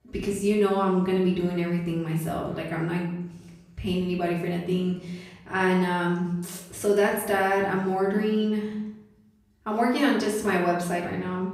because you know I'm gonna be doing everything myself. Like I'm not paying anybody for nothing, and um, so that's that. I'm ordering. I'm working on just my website right now. I'm